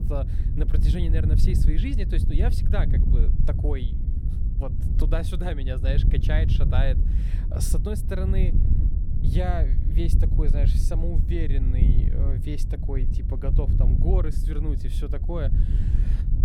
на протяжении, наверное, всей своей жизни. То есть, ну, я всегда как бы такой вот туда-сюда меня, знаешь, качает, шатает. С одной стороны... Я весь такой, знаешь, самоуверенный, весь такой, типа, готов там горы свернуть и все такое.